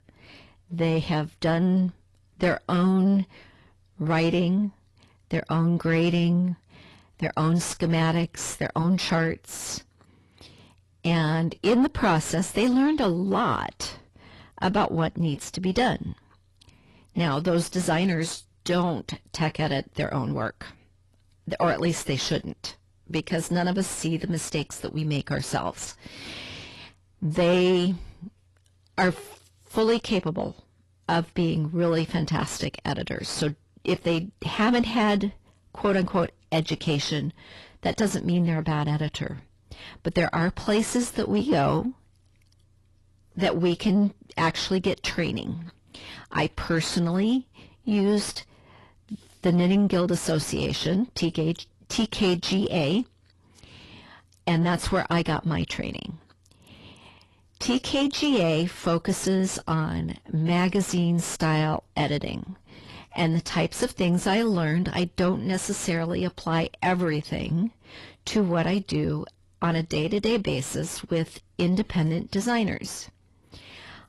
they have done their own writing their own grading their own schematics their own charts and in the process, they learned a lot about what needs to be done. Now, those designers don't tech edit their own work, or at least they shouldn't, because none of us see the mistakes that we make ourselves. They are fully capable of being really fantastic editors. So, if they haven't had quote unquote education, that doesn't mean they're a bad editor. But there are places that we go that we can actually get training. I personally used the Knitting Guild Association, TK, TKGA, and that's where I got my training. TKGA focuses on magazine style editing and the types of things I learned, I don't necessarily apply everything to what I do. On a day to day basis with independent designers,